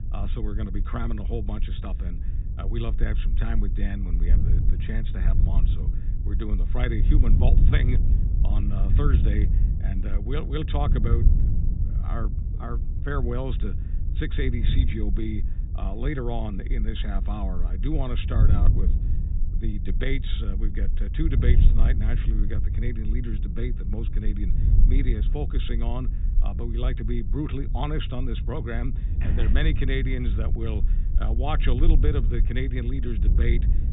Uh, so, we're going to be cramming a whole bunch of stuff in. Uh, we love to have some time with Dan when we have the, the chance to have him on. So, we're doing the Friday Human Vault thing on uh, Thursday, and uh, we'll, we'll talk about our, our farewells to 680 CGOB uh, later on in this half hour. I do want to start out with. The debates uh, we've got uh, two debates tonight. Naturally, we've got the Canadian leaders' debate that most Canadian media is focusing on. Uh, but we like to be brutally honest on this program, and there are many Canadians that will uh, watch a little bit of the Canadian leaders' debate